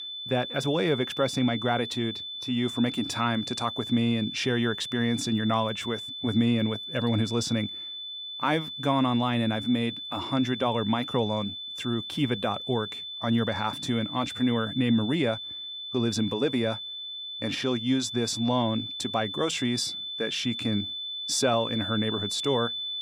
that, as a way of expressing my gratitude to you for making time to talk with me and share your experience and your knowledge with, with me and with everyone who's listening, I've gone online and I've made a $100 microloan through kiva.org on your behalf to an entrepreneur named Maria who lives in Bolivia. And she'll use this loan to buy groceries that she can sell in her neighborhood store